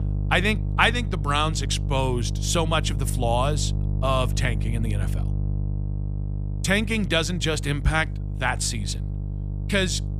i think i think the browns exposed so much of the flaws of tanking in the nfl tanking doesn't just impact that season cause